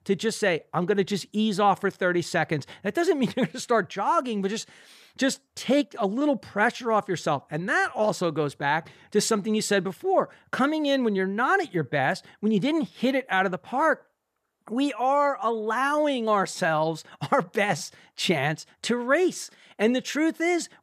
to just say, I'm gonna just ease off for 30 seconds. That doesn't mean you're gonna start jogging, but just, just take a little pressure off yourself. And that also goes back to something you said before coming in when you're not at your best, when you didn't hit it out of the park, we are allowing ourselves our best chance to race. And the truth is,